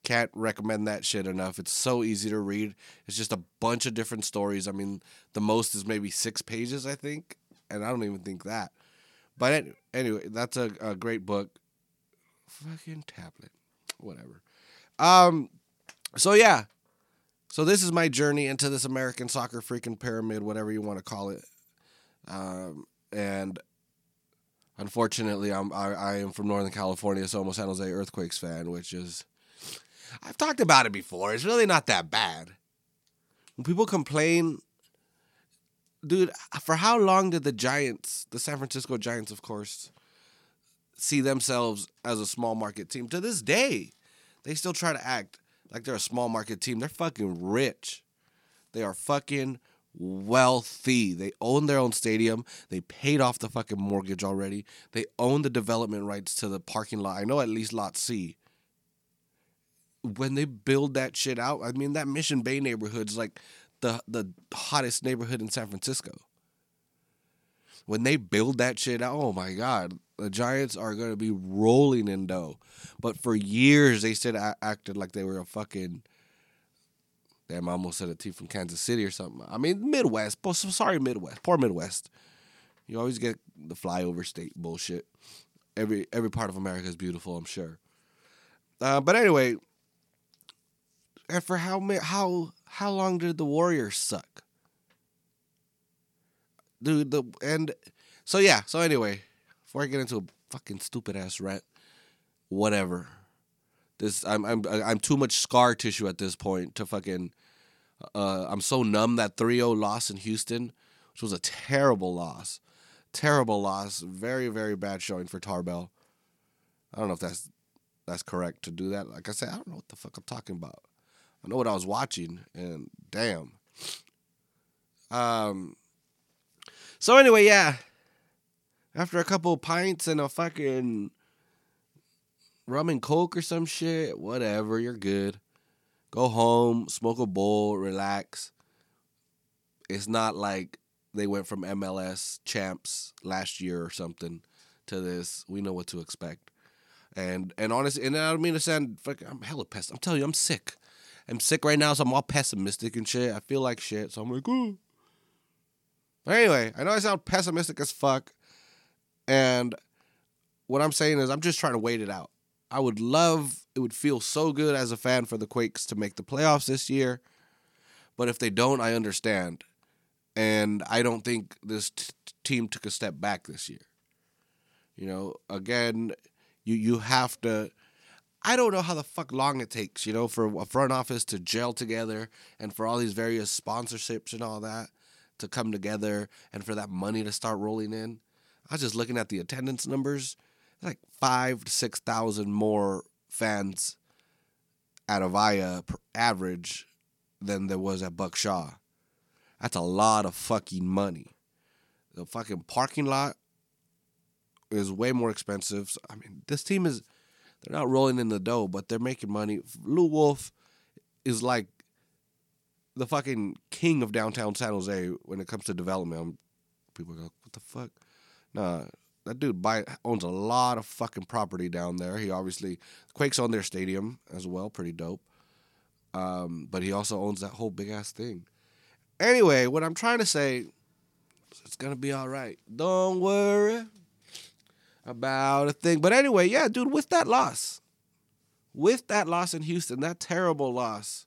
can't recommend that shit enough it's so easy to read it's just a bunch of different stories i mean the most is maybe six pages i think and I don't even think that. But anyway, that's a, a great book. Fucking tablet, whatever. Um. So yeah. So this is my journey into this American soccer freaking pyramid, whatever you want to call it. Um, and unfortunately, I'm I, I am from Northern California, so I'm a San Jose Earthquakes fan, which is. I've talked about it before. It's really not that bad. When people complain. Dude, for how long did the Giants, the San Francisco Giants, of course, see themselves as a small market team? To this day, they still try to act like they're a small market team. They're fucking rich. They are fucking wealthy. They own their own stadium. They paid off the fucking mortgage already. They own the development rights to the parking lot. I know at least Lot C. When they build that shit out, I mean, that Mission Bay neighborhood's like the the hottest neighborhood in San Francisco. When they build that shit, out, oh my god, the Giants are going to be rolling in dough. But for years, they said I acted like they were a fucking. Damn, I almost said a team from Kansas City or something. I mean, Midwest. Sorry, Midwest. Poor Midwest. You always get the flyover state bullshit. Every every part of America is beautiful. I'm sure. Uh, but anyway, and for how how how long did the warriors suck dude the and so yeah so anyway before i get into a fucking stupid ass rant whatever this i'm i'm i'm too much scar tissue at this point to fucking uh i'm so numb that 3-0 loss in houston which was a terrible loss terrible loss very very bad showing for tarbell i don't know if that's that's correct to do that like i said i don't know what the fuck i'm talking about I know what I was watching, and damn. Um. So anyway, yeah. After a couple of pints and a fucking rum and coke or some shit, whatever, you're good. Go home, smoke a bowl, relax. It's not like they went from MLS champs last year or something to this. We know what to expect. And and honestly, and I don't mean to sound fucking. I'm hella pissed. I'm telling you, I'm sick i'm sick right now so i'm all pessimistic and shit i feel like shit so i'm like ooh but anyway i know i sound pessimistic as fuck and what i'm saying is i'm just trying to wait it out i would love it would feel so good as a fan for the quakes to make the playoffs this year but if they don't i understand and i don't think this t- t- team took a step back this year you know again you, you have to I don't know how the fuck long it takes, you know, for a front office to gel together and for all these various sponsorships and all that to come together and for that money to start rolling in. I was just looking at the attendance numbers. Like five to six thousand more fans at Avaya per average than there was at Buckshaw. That's a lot of fucking money. The fucking parking lot is way more expensive. I mean, this team is they're not rolling in the dough, but they're making money. Lou Wolf is like the fucking king of downtown San Jose when it comes to development. People go, like, what the fuck? Nah, that dude buy, owns a lot of fucking property down there. He obviously, Quakes on their stadium as well, pretty dope. Um, but he also owns that whole big ass thing. Anyway, what I'm trying to say, is it's going to be all right. Don't worry. About a thing. But anyway, yeah, dude, with that loss, with that loss in Houston, that terrible loss,